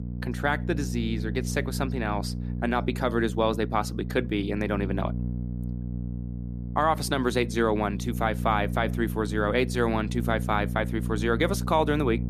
contract the disease or get sick with something else and not be covered as well as they possibly could be and they don't even know it. Our office number is 801 255 5340. 801 255 5340. Give us a call during the week.